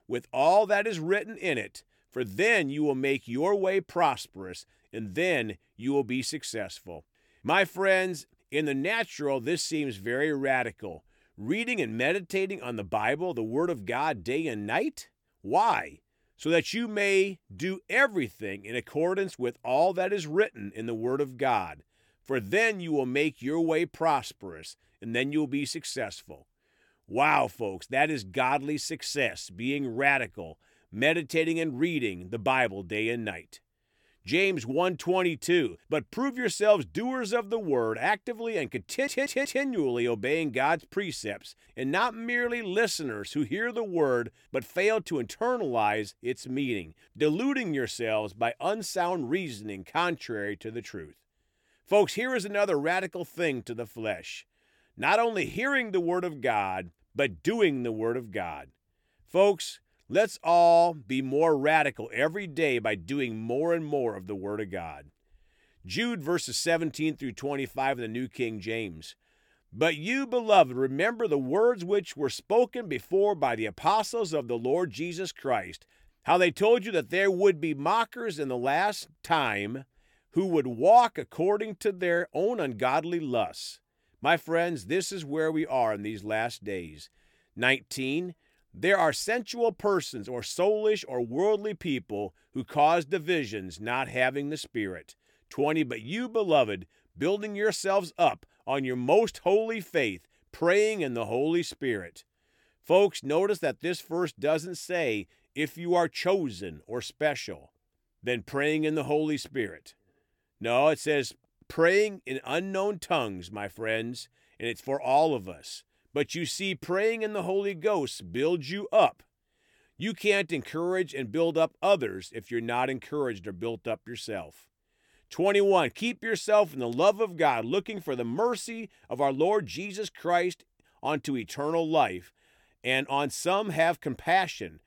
with all that is written in it. For then you will make your way prosperous, and then you will be successful. My friends, in the natural, this seems very radical. Reading and meditating on the Bible, the Word of God, day and night? Why? So that you may do everything in accordance with all that is written in the Word of God. For then you will make your way prosperous, and then you will be successful. Wow, folks, that is godly success, being radical, meditating and reading the Bible day and night. James 1 22, but prove yourselves doers of the Word, actively and continually obeying God's precepts, and not merely listeners who hear the Word but fail to internalize its meaning, deluding yourselves by unsound reasoning contrary to the truth. Folks, here is another radical thing to the flesh not only hearing the Word of God, but doing the Word of God. Folks, Let's all be more radical every day by doing more and more of the Word of God. Jude verses 17 through 25 of the New King James. But you, beloved, remember the words which were spoken before by the apostles of the Lord Jesus Christ, how they told you that there would be mockers in the last time who would walk according to their own ungodly lusts. My friends, this is where we are in these last days. 19. There are sensual persons or soulish or worldly people who cause divisions, not having the Spirit. 20. But you, beloved, building yourselves up on your most holy faith, praying in the Holy Spirit. Folks, notice that this verse doesn't say, if you are chosen or special, then praying in the Holy Spirit. No, it says, praying in unknown tongues, my friends, and it's for all of us. But you see, praying in the Holy Ghost builds you up. You can't encourage and build up others if you're not encouraged or built up yourself. 21. Keep yourself in the love of God, looking for the mercy of our Lord Jesus Christ unto eternal life, and on some have compassion,